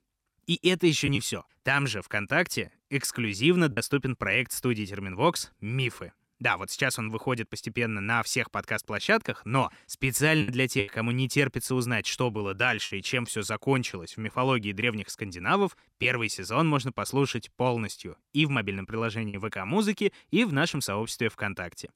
И это еще не все. Там же ВКонтакте эксклюзивно доступен проект студии Терминвокс «Мифы». Да, вот сейчас он выходит постепенно на всех подкаст-площадках, но специально для тех, кому не терпится узнать, что было дальше и чем все закончилось в мифологии древних скандинавов, первый сезон можно послушать полностью и в мобильном приложении ВК Музыки, и в нашем сообществе ВКонтакте.